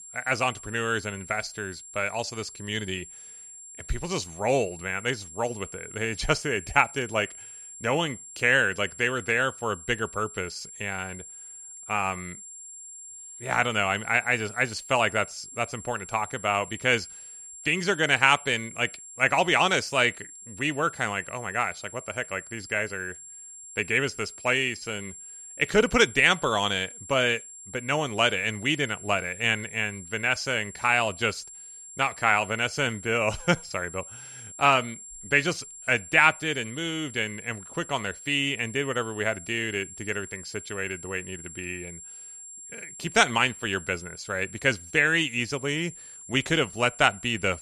as entrepreneurs and investors but also this community and people just rolled man they just rolled with it they just adapted like no one cared like they were there for a bigger purpose and um yeah i don't know I, I just i just felt like that's that's important to talk about because things are gonna happen like like i'll be honest like we were kind of like oh my gosh like what the heck like these guys are they gave us this place and it could have put a damper on it, but, but no one let it and we didn't let it. And and Vanessa and Kyle just, not Kyle, Vanessa and Bill, sorry, Bill, um, they just adapted and moved and, and were quick on their feet and did whatever we had to do to, to get everything situated the way it needed to be. And keep that in mind for your business, right? Because very easily we could have let that be the